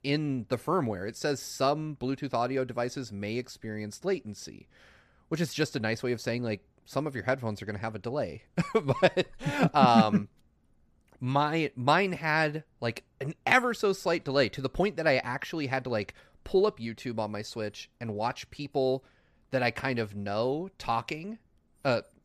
in the firmware it says some bluetooth audio devices may experience latency which is just a nice way of saying like some of your headphones are going to have a delay. but um my mine had like an ever so slight delay to the point that I actually had to like pull up YouTube on my switch and watch people that I kind of know talking.